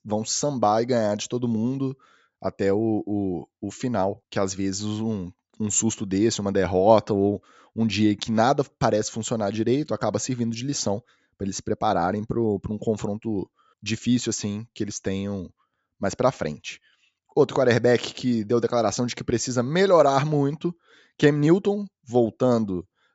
vão sambar e ganhar de todo mundo até o, o, o final. Que às vezes um, um susto desse, uma derrota ou um dia em que nada parece funcionar direito, acaba servindo de lição para eles se prepararem para um confronto difícil assim que eles tenham mais para frente. Outro quarterback que deu declaração de que precisa melhorar muito, Cam Newton voltando